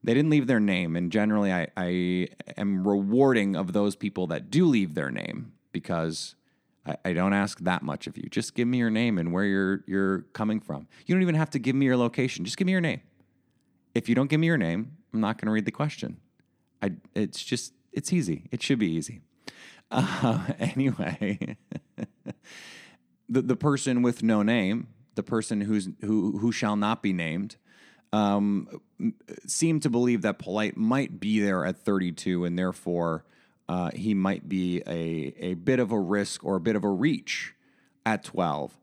They didn't leave their name. And generally, I, I am rewarding of those people that do leave their name because I, I don't ask that much of you. Just give me your name and where you're, you're coming from. You don't even have to give me your location. Just give me your name. If you don't give me your name, I'm not going to read the question. I, it's just, it's easy. It should be easy. Uh, anyway, the the person with no name, the person who's who who shall not be named, um, seemed to believe that Polite might be there at 32, and therefore uh, he might be a, a bit of a risk or a bit of a reach at 12.